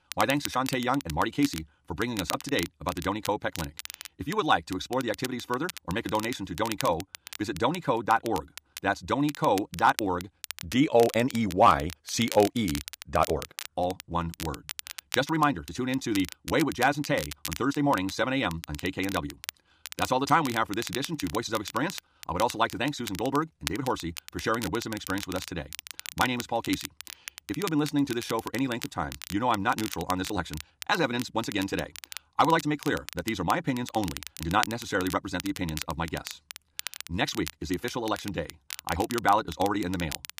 My thanks to Shantae Young and Marty Casey for bringing us up to date about the Donico Pet Clinic. If you would like to explore the activities further or make a donation to Donico, visit donico.org that's donyco.org d o n e y c o e.org all one word just a reminder to tune in to the way with jazz and tay on thursday mornings 7 a.m. on kknw that's all the time we have for this edition to voices of experience i would also like to thank susan goldberg and david horsey for sharing their wisdom and experience with us today my name is paul casey if you have been listening to this show for any length of time, you know I'm not neutral on this election, as evidenced once again today. I would like to make clear that these are my opinions only and do not necessarily represent the opinions of my guests. Next week is the official election day. I hope your ballot is already in the mail.